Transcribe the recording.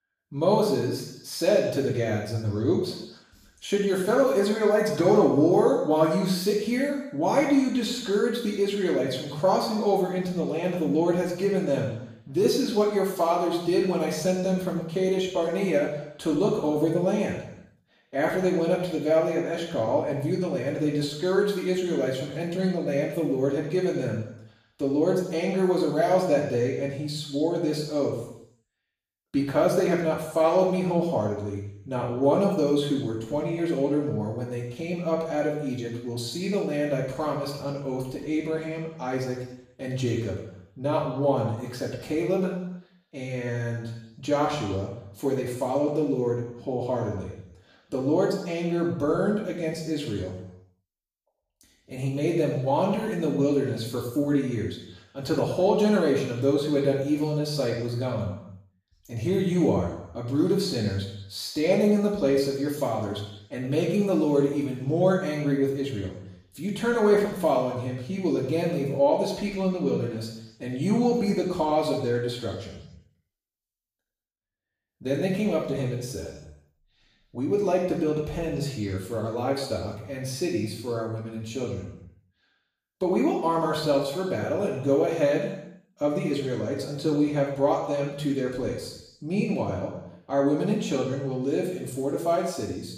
Moses said to the Gads and the Reubs, Should your fellow Israelites go to war while you sit here? Why do you discourage the Israelites from crossing over into the land the Lord has given them? This is what your fathers did when I sent them from Kadesh-Barnea to look over the land. After they went up to the valley of Eshcol and viewed the land, they discouraged the Israelites from entering the land the Lord had given them. The Lord's anger was aroused that day, and he swore this oath Because they have not followed me wholeheartedly, not one of those who were twenty years old or more when they came up out of Egypt will see the land I promised on oath to Abraham, Isaac, and Jacob. Not one except Caleb and Joshua, for they followed the Lord wholeheartedly. The Lord's anger burned against Israel. And he made them wander in the wilderness for forty years, until the whole generation of those who had done evil in his sight was gone. And here you are, a brood of sinners, standing in the place of your fathers, and making the Lord even more angry with Israel. If you turn away from following him, he will again leave all this people in the wilderness, and you will be the cause of their destruction. Then they came up to him and said, we would like to build pens here for our livestock and cities for our women and children. But we will arm ourselves for battle and go ahead of the Israelites until we have brought them to their place. Meanwhile, our women and children will live in fortified cities